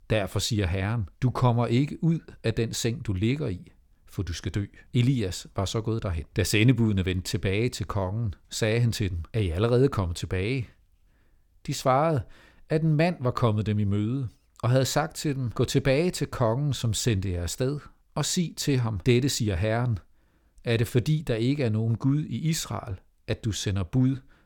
Derfor siger herren, du kommer ikke ud af den seng, du ligger i, for du skal dø. Elias var så gået derhen. Da sendebudene vendte tilbage til kongen, sagde han til dem, er I allerede kommet tilbage? De svarede, at en mand var kommet dem i møde, og havde sagt til dem, gå tilbage til kongen, som sendte jer afsted, og sig til ham, dette siger herren, er det fordi, der ikke er nogen gud i Israel, at du sender bud